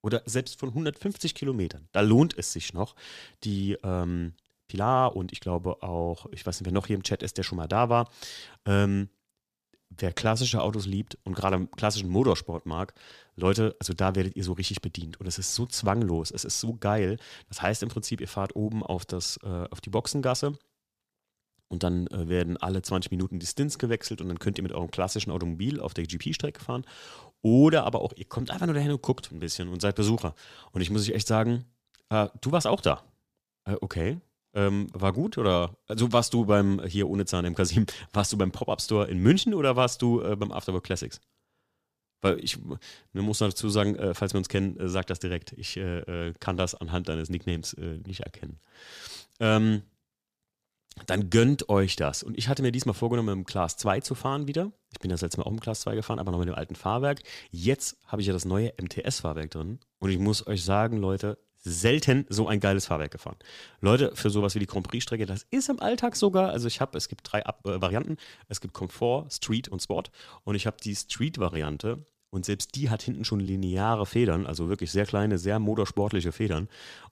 oder selbst von 150 Kilometern, da lohnt es sich noch. Die ähm, Pilar und ich glaube auch, ich weiß nicht, wer noch hier im Chat ist, der schon mal da war. Ähm wer klassische Autos liebt und gerade klassischen Motorsport mag, Leute, also da werdet ihr so richtig bedient. Und es ist so zwanglos, es ist so geil. Das heißt im Prinzip, ihr fahrt oben auf, das, äh, auf die Boxengasse und dann äh, werden alle 20 Minuten Distanz gewechselt und dann könnt ihr mit eurem klassischen Automobil auf der GP-Strecke fahren. Oder aber auch, ihr kommt einfach nur dahin und guckt ein bisschen und seid Besucher. Und ich muss euch echt sagen, äh, du warst auch da. Äh, okay. Ähm, war gut oder also warst du beim, hier ohne Zahn im warst du beim Pop-Up-Store in München oder warst du äh, beim Afterwork Classics? Weil ich, ich muss dazu sagen, äh, falls wir uns kennen, äh, sagt das direkt. Ich äh, kann das anhand deines Nicknames äh, nicht erkennen. Ähm, dann gönnt euch das. Und ich hatte mir diesmal vorgenommen, im Class 2 zu fahren wieder. Ich bin das letzte Mal auch im Class 2 gefahren, aber noch mit dem alten Fahrwerk. Jetzt habe ich ja das neue MTS-Fahrwerk drin und ich muss euch sagen, Leute selten so ein geiles Fahrwerk gefahren. Leute, für sowas wie die Grand Prix-Strecke, das ist im Alltag sogar, also ich habe, es gibt drei Up- äh, Varianten, es gibt Komfort, Street und Sport und ich habe die Street-Variante und selbst die hat hinten schon lineare Federn, also wirklich sehr kleine, sehr motorsportliche Federn